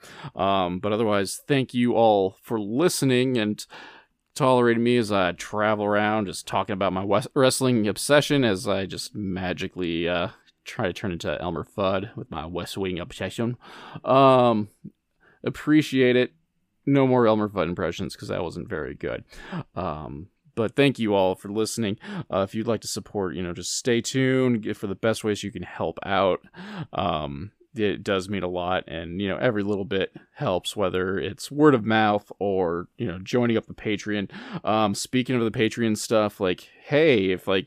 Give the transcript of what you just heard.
Um but otherwise thank you all for listening and Tolerated me as I travel around just talking about my wrestling obsession as I just magically uh, try to turn into Elmer Fudd with my West Wing obsession. Um, appreciate it. No more Elmer Fudd impressions because that wasn't very good. Um, but thank you all for listening. Uh, if you'd like to support, you know, just stay tuned for the best ways you can help out. Um, it does mean a lot, and you know every little bit helps. Whether it's word of mouth or you know joining up the Patreon. Um, speaking of the Patreon stuff, like hey, if